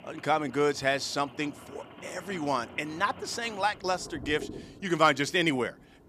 Uncommon Goods has something for everyone, and not the same lackluster gifts you can find just anywhere.